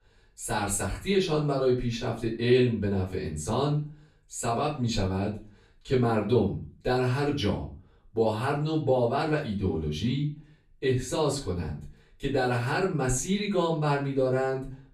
سرسختیشان برای پیشرفت علم به نفع انسان سبب می شود که مردم در هر جا با هر نوع باور و ایدئولوژی احساس کنند که در هر مسیری گام برمیدارند